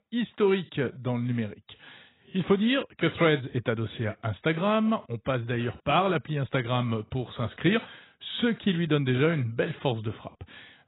historique dans le numérique. Il faut dire que Threads est adossé à Instagram, on passe d'ailleurs par l'appli Instagram pour s'inscrire, ce qui lui donne déjà une belle force de frappe.